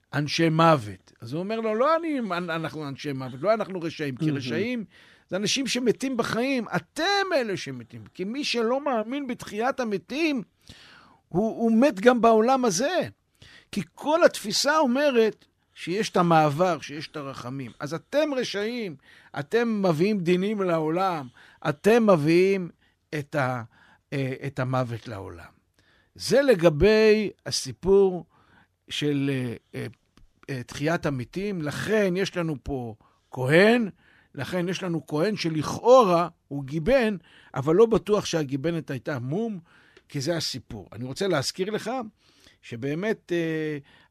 אנשי מוות. אז הוא אומר לו, לא אני, אנחנו אנשי מוות, לא אנחנו רשעים, כי רשעים... אנשים שמתים בחיים, אתם אלה שמתים, כי מי שלא מאמין בתחיית המתים, הוא, הוא מת גם בעולם הזה, כי כל התפיסה אומרת שיש את המעבר, שיש את הרחמים. אז אתם רשעים, אתם מביאים דינים לעולם, אתם מביאים את המוות לעולם. זה לגבי הסיפור של תחיית המתים, לכן יש לנו פה כהן. לכן יש לנו כהן שלכאורה הוא גיבן, אבל לא בטוח שהגיבנת הייתה מום, כי זה הסיפור. אני רוצה להזכיר לך, שבאמת